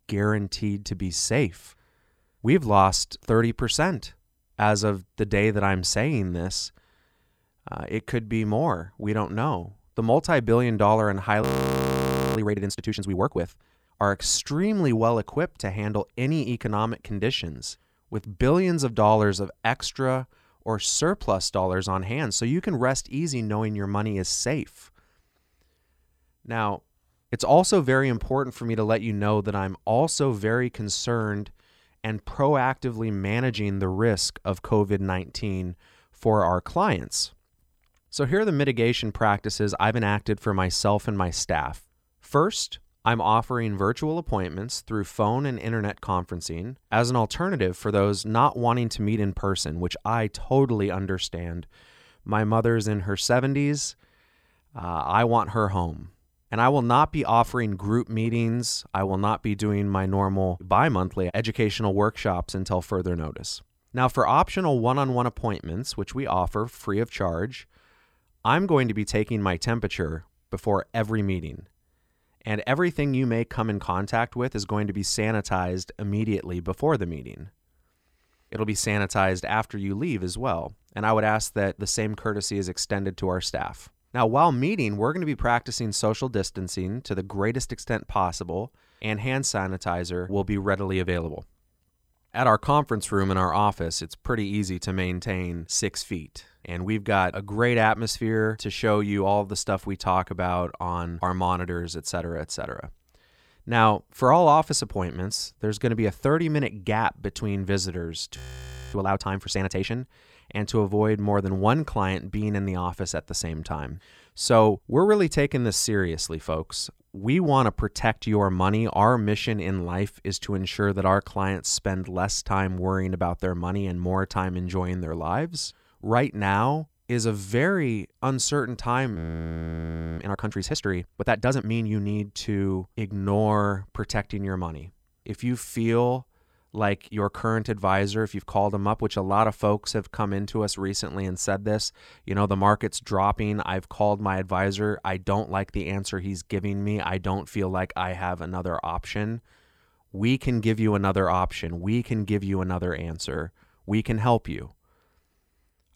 guaranteed to be safe. We've lost 30% as of the day that I'm saying this. Uh, it could be more. We don't know. The multi billion dollar and highly rated institutions we work with are extremely well equipped to handle any economic conditions with billions of dollars of extra or surplus dollars on hand. So you can rest easy knowing your money is safe. Now, it's also very important for me to let you know that I'm also very concerned and proactively managing the risk of COVID 19 for our clients. So, here are the mitigation practices I've enacted for myself and my staff. First, I'm offering virtual appointments through phone and internet conferencing as an alternative for those not wanting to meet in person, which I totally understand. My mother's in her 70s, uh, I want her home. And I will not be offering group meetings, I will not be doing my normal bi monthly educational workshops until further notice. Now, for optional one on one appointments, which we offer free of charge, I'm going to be taking my temperature before every meeting, and everything you may come in contact with is going to be sanitized immediately before the meeting. It'll be sanitized after you leave as well, and I would ask that the same courtesy is extended to our staff. Now, while meeting, we're going to be practicing social distancing to the greatest extent possible, and hand sanitizer will be readily available. At our conference room in our office, it's pretty easy to maintain six feet. And we've got a great atmosphere to show you all the stuff we talk about on our monitors, et cetera, et cetera. Now, for all office appointments, there's gonna be a 30 minute gap between visitors to allow time for sanitation and to avoid more than one client being in the office at the same time. So, we're really taking this seriously, folks. We wanna protect your money. Our mission in life is to ensure that our clients spend less time worrying about their money and more time enjoying their lives. Right now is a very uncertain time in our country's history, but that doesn't mean you need to ignore protecting your money. If you feel like your current advisor, if you've called him up, which a lot of folks have come into us recently and said this, you know, the market's dropping. I've called my advisor. I don't like the answer he's giving me. I don't feel like I have another option. We can give you another option. We can give you another answer. We can help you.